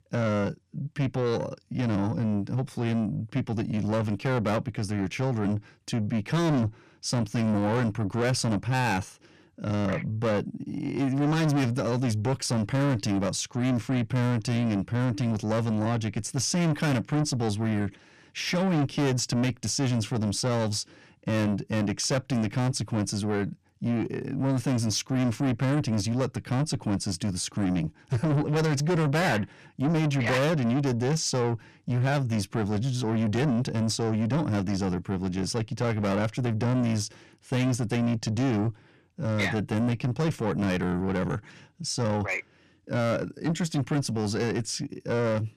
uh people you know and hopefully and people that you love and care about because they're your children to become something more and progress on a path uh, right. but it reminds me of all these books on parenting about scream free parenting and parenting with love and logic it's the same kind of principles where you're showing kids to make decisions for themselves and and accepting the consequences where it you, one of the things in scream free parenting is you let the consequences do the screaming, whether it's good or bad. Yeah. You made your yeah. bed and you did this, so you have these privileges, or you didn't, and so you don't have these other privileges. Like you talk about, after they've done these things that they need to do, uh, yeah. that then they can play Fortnite or whatever. So, right. uh, interesting principles. It's